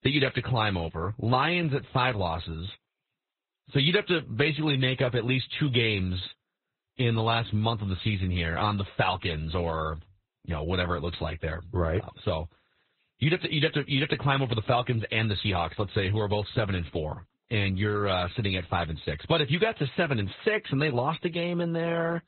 That you'd have to climb over Lions at five losses. So you'd have to basically make up at least two games in the last month of the season here on the Falcons or you know whatever it looks like there, right? Uh, so you'd have to you'd have to, you'd have to climb over the Falcons and the Seahawks, let's say, who are both seven and four, and you're uh, sitting at five and six. But if you got to seven and six and they lost a game in there,